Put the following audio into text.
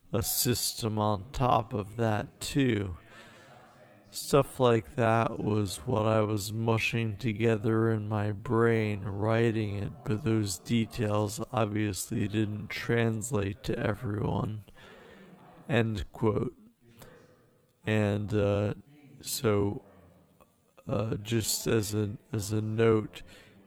a system on top of that, too. Stuff like that was what I was mushing together in my brain, writing it, but those details obviously didn't translate to everyone. End quote. And, uh, so. Uh, just as a as a note,